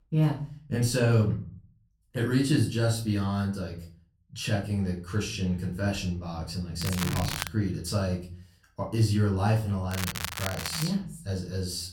Yeah. And so it reaches just beyond like, checking the christian confession box and like saying right. the apostles creed it's like are, is your life in alignment with christ yes as as